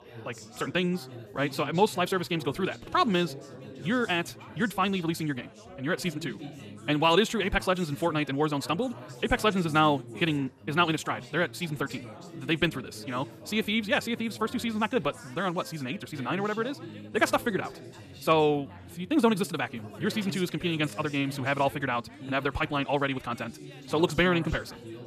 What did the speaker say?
like certain things. right. so most live service games go through that. but the problem is you're at, you're finally releasing your game, and you're at season two. and while it is true, apex legends and fortnite and warzone stumbled, apex legends is now hitting, is now in its stride. they're at season 13. they've been through this, you know. Sea of Thieves, yeah, Sea of Thieves. First two seasons not good, but they're on what season eight or season nine or whatever it is. They got stuff figured out, so see, things don't exist in a vacuum. Your season two is competing against other games who have it all figured out and have their pipeline already with content, so it looks barren in comparison.